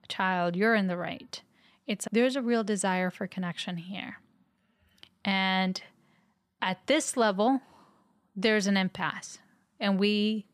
Child, you're in the right. It's, there's a real desire for connection here. And at this level, there's an impasse, and we